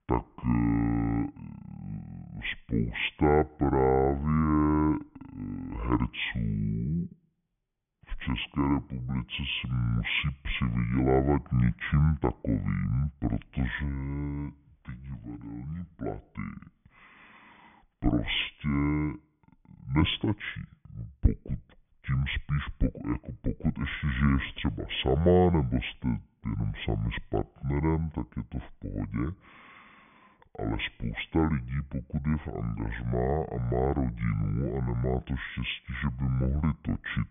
tak spousta právě herců v České republice si musí přivydělávat něčím takovým, protože ty divadelní platy prostě nestačí. Pokud, tím spíš, pokud, jako pokud ještě žiješ třeba sama, nebo jste jenom sami s partnerem, tak je to v pohodě ale spousta lidí, pokud je v angažmá a má rodinu a nemá to štěstí, že by mohli